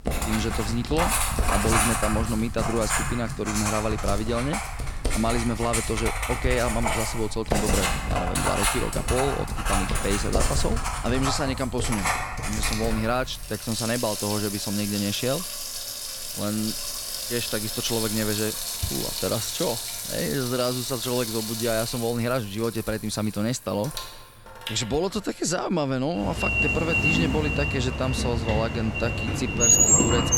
tým, že to vzniklo a boli sme tam možno my, tá druhá skupina, ktorí sme hrávali pravidelne a mali sme v hlave to, že OK, ja mám za sebou celkom dobre, ja neviem, dva roky, rok a pol, odchytaných 50 zápasov a viem, že sa niekam posuniem. viem, že som voľný hráč, tak som sa nebal toho, že by som niekde nešiel, len tiež takisto človek nevie, že pú, a teraz čo? Hej, zrazu sa človek zobudí a ja som voľný hráč v živote, predtým sa mi to nestalo. Takže bolo to také zaujímavé, no a fakt tie prvé týždne boli také, že tam sa ozval agent taký cyperský,